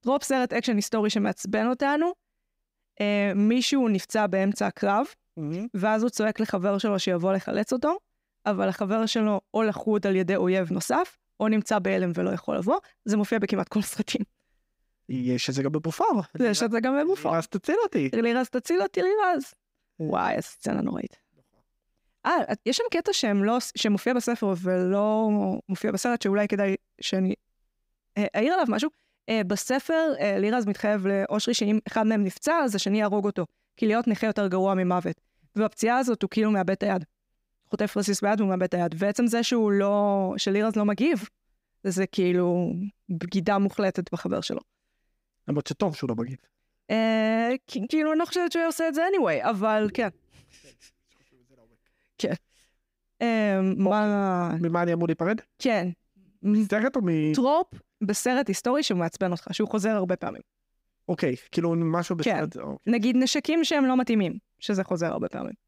טרופ סרט אקשן היסטורי שמעצבן אותנו, מישהו נפצע באמצע הקרב, ואז הוא צועק לחבר שלו שיבוא לחלץ אותו, אבל החבר שלו או לחוד על ידי אויב נוסף, או נמצא בהלם ולא יכול לבוא, זה מופיע בכמעט כל הסרטים. יש את זה גם בבופר. יש את זה גם בבופר. לירז תציל אותי. לירז תציל אותי לירז. וואי, איזה סצנה נוראית. אה, יש שם קטע שהם לא, שמופיע בספר ולא מופיע בסרט, שאולי כדאי שאני אעיר אה, עליו משהו. אה, בספר, אה, לירז מתחייב לאושרי שאם אחד מהם נפצע, אז השני יהרוג אותו. כי להיות נכה יותר גרוע ממוות. והפציעה הזאת הוא כאילו מאבד את היד. חוטף רסיס ביד והוא מאבד את היד. ועצם זה שהוא לא, שלירז לא מגיב, זה כאילו בגידה מוחלטת בחבר שלו. אבל שטוב שהוא לא מגיב. כאילו, אני לא חושבת שהוא היה עושה את זה anyway, אבל כן. כן. ממה אני אמור להיפרד? כן. מסרט או מ...? טרופ בסרט היסטורי שמעצבן אותך, שהוא חוזר הרבה פעמים. אוקיי, כאילו משהו בסרט נגיד נשקים שהם לא מתאימים, שזה חוזר הרבה פעמים.